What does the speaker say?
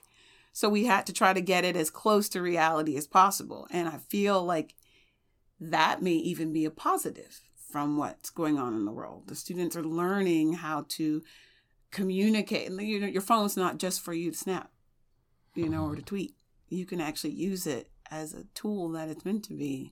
So, we had to try to get it as close to reality as possible. And I feel like that may even be a positive from what's going on in the world. The students are learning how to communicate, and you know, your phone's not just for you to snap, you know, or to tweet, you can actually use it. As a tool that it's meant to be